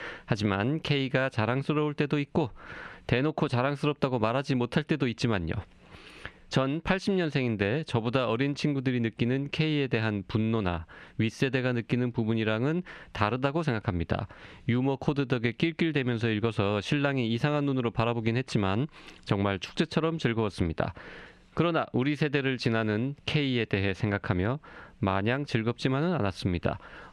하지만 k가 자랑스러울 때도 있고 대놓고 자랑스럽다고 말하지 못할 때도 있지만요. 전 80년생인데 저보다 어린 친구들이 느끼는 K에 대한 분노나 윗세대가 느끼는 부분이랑은 다르다고 생각합니다. 유머코드 덕에 낄낄대면서 읽어서 신랑이 이상한 눈으로 바라보긴 했지만 정말 축제처럼 즐거웠습니다. 그러나 우리 세대를 지나는 K에 대해 생각하며 마냥 즐겁지만은 않았습니다.